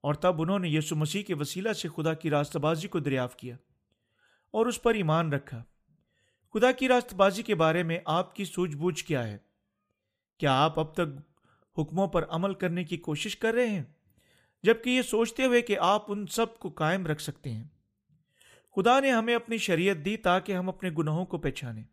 اور تب انہوں نے یسو مسیح کے وسیلہ سے خدا کی راستبازی بازی کو دریافت کیا اور اس پر ایمان رکھا خدا کی راستبازی بازی کے بارے میں آپ کی سوچ بوجھ کیا ہے کیا آپ اب تک حکموں پر عمل کرنے کی کوشش کر رہے ہیں جبکہ یہ سوچتے ہوئے کہ آپ ان سب کو قائم رکھ سکتے ہیں خدا نے ہمیں اپنی شریعت دی تاکہ ہم اپنے گناہوں کو پہچانیں